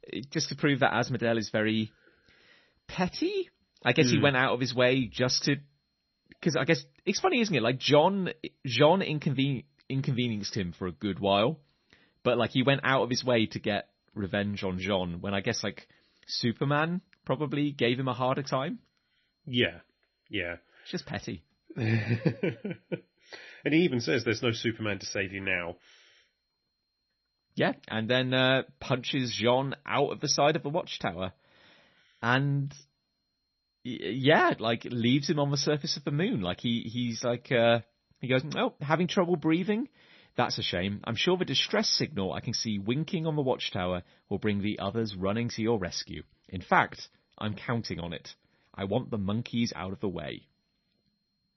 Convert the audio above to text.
just to prove that Asmodel is very petty, I guess mm. he went out of his way just to. Because I guess it's funny, isn't it? Like, John, Jean, Jean inconven, inconvenienced him for a good while. But, like, he went out of his way to get revenge on Jean when I guess, like, Superman probably gave him a harder time yeah yeah it's just petty and he even says there's no superman to save you now yeah and then uh, punches jean out of the side of the watchtower and yeah like leaves him on the surface of the moon like he, he's like uh, he goes oh having trouble breathing that's a shame i'm sure the distress signal i can see winking on the watchtower will bring the others running to your rescue in fact, I'm counting on it. I want the monkeys out of the way.